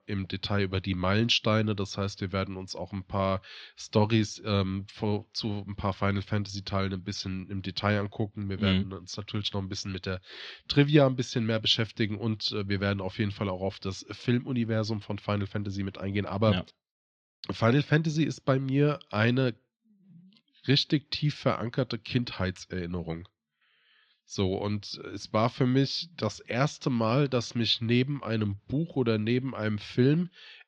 im Detail über die Meilensteine. Das heißt, wir werden uns auch ein paar Stories ähm, zu ein paar Final Fantasy-Teilen ein bisschen im Detail angucken. Wir werden mhm. uns natürlich noch ein bisschen mit der Trivia ein bisschen mehr beschäftigen und äh, wir werden auf jeden Fall auch auf das Filmuniversum von Final Fantasy mit eingehen. Aber ja. Final Fantasy ist bei mir eine Richtig tief verankerte Kindheitserinnerung. So, und es war für mich das erste Mal, dass mich neben einem Buch oder neben einem Film